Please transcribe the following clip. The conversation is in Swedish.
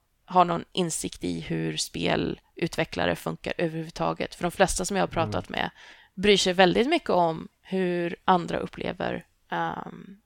har någon insikt i hur spelutvecklare funkar överhuvudtaget. För de flesta som jag har pratat med bryr sig väldigt mycket om hur andra upplever um,